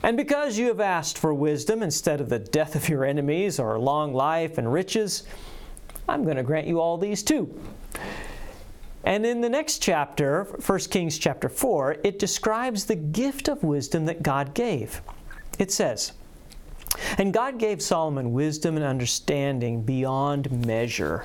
And because you have asked for wisdom instead of the death of your enemies or long life and riches, I'm going to grant you all these too. And in the next chapter, 1 Kings chapter 4, it describes the gift of wisdom that God gave. It says. And God gave Solomon wisdom and understanding beyond measure,